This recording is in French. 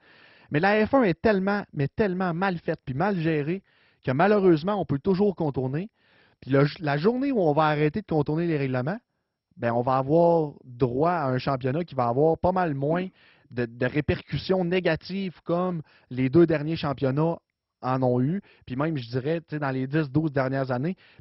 Mais la F1 est tellement, mais tellement mal faite puis mal gérée que malheureusement, on peut toujours contourner. Puis la journée où on va arrêter de contourner les règlements, ben on va avoir droit à un championnat qui va avoir pas mal moins de, de répercussions négatives comme les deux derniers championnats en ont eu, puis même, je dirais, tu sais, dans les 10-12 dernières années,